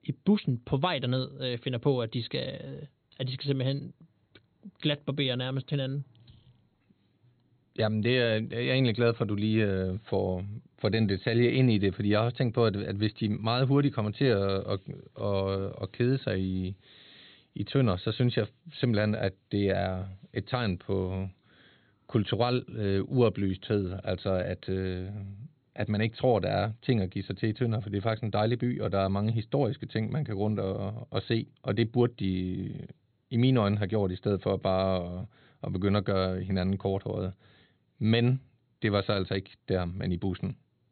i bussen på vej derned øh, finder på, at de skal at de skal simpelthen glat barbere nærmest hinanden. Jamen det er jeg er egentlig glad for at du lige får får den detalje ind i det, fordi jeg har også tænkt på, at, at hvis de meget hurtigt kommer til at, at, at, at kede sig i i tønder, så synes jeg simpelthen at det er et tegn på kulturel øh, uoplysthed, altså at, øh, at man ikke tror, der er ting at give sig til i Tønder, for det er faktisk en dejlig by, og der er mange historiske ting, man kan gå rundt og, og se, og det burde de i mine øjne, have gjort i stedet for bare, at, at begynde at gøre hinanden korthåret. Men det var så altså ikke der, men i bussen,